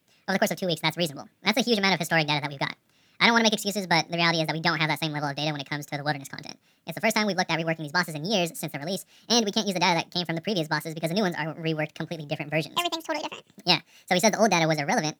Over the course of two weeks, that's reasonable. That's a huge amount of historic data that we've got. I don't want to make excuses, but the reality is that we don't have that same level of data when it comes to the wilderness content. It's the first time we've looked at reworking these bosses in years since the release, and we can't use the data that came from the previous bosses because the new ones are reworked completely different versions. Everything's totally different. Yeah. So he says the old data was irrelevant,